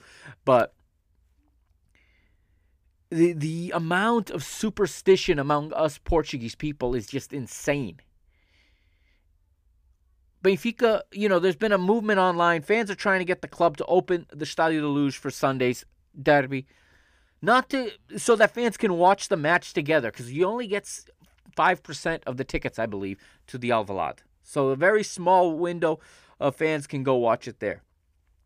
but the the amount of superstition among us Portuguese people is just insane. Benfica, you know, there's been a movement online, fans are trying to get the club to open the Stadio de Luz for Sundays, Derby. Not to so that fans can watch the match together, because he only gets five percent of the tickets, I believe, to the Alvalade so a very small window of fans can go watch it there